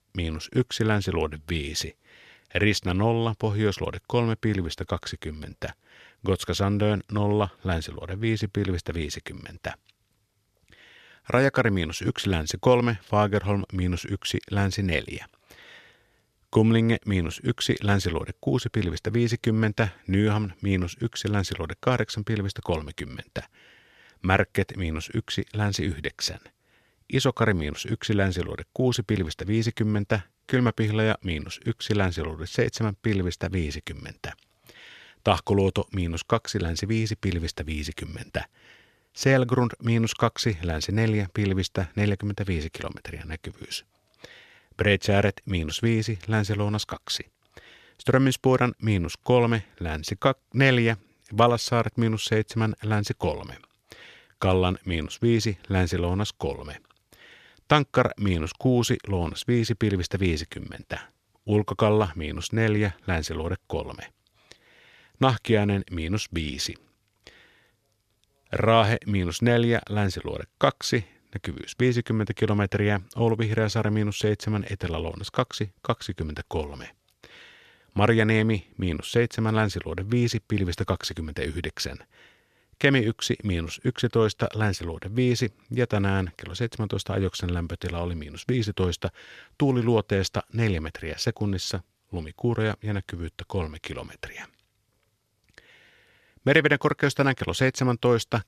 miinus 1 länsiluode 5. Risna 0 pohjoisluode 3 pilvistä 20. Gotska 0 länsiluode 5 pilvistä 50. Rajakari miinus 1 länsi 3, Fagerholm miinus 1 länsi 4. Kumlinge 1, länsiluode 6, pilvistä 50. Nyham 1, länsiluode 8, pilvistä 30. Märkket 1, länsi 9. Isokari 1, länsiluode 6, pilvistä 50. Kylmäpihlejä miinus 1, länsiluode 7, pilvistä 50. Tahkoluoto 2, länsi 5, pilvistä 50. Selgrund 2, länsi 4, pilvistä 45 kilometriä näkyvyys. Breitzerit 5, Länsiluodet 2. Ströminspuuran 3, länsi 4. valassaaret 7, länsi 3. Kallan 5, Länsiluodet 3. Tankkar miinus 6, Länsiluodet 50. Ulkokalla miinus 4, Länsiluodet 3. Nahkiainen 5. Rahe miinus 4, Länsiluodet 2. Näkyvyys 50 km, Oulu Vihreä saari 7, Etelä-Lounas 2, 23. Marjaniemi miinus 7, länsiluoden 5, pilvistä 29. Kemi 1, 11, länsiluoden 5 ja tänään kello 17 ajoksen lämpötila oli miinus 15, tuuli luoteesta 4 metriä sekunnissa, lumikuuroja ja näkyvyyttä 3 kilometriä. Meriveden korkeus tänään kello 17,